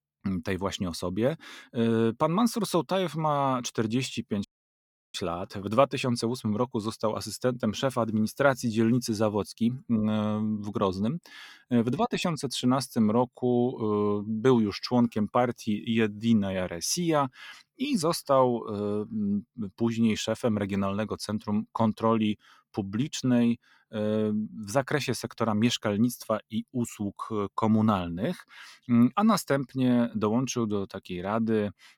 Tej właśnie osobie. Pan Mansur Sołtajew ma 45 lat. W 2008 roku został asystentem szefa administracji dzielnicy Zawodzki w Groznym. W 2013 roku był już członkiem partii Jedina Rosja i został później szefem Regionalnego Centrum Kontroli publicznej w zakresie sektora mieszkalnictwa i usług komunalnych, a następnie dołączył do takiej Rady